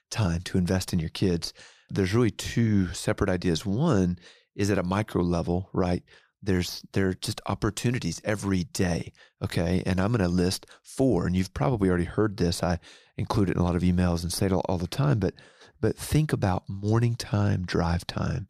time to invest in your kids there's really two separate ideas one is at a micro level right there's there are just opportunities every day okay and i'm going to list four and you've probably already heard this i include it in a lot of emails and say it all, all the time but but think about morning time drive time